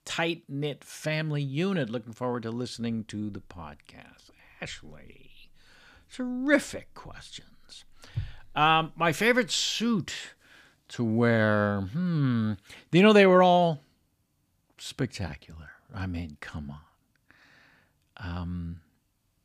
tight-knit family unit? Looking forward to listening to the podcast. Ashley. Terrific questions. Um, my favorite suit to wear. Hmm. You know, they were all spectacular. I mean, come on. Um,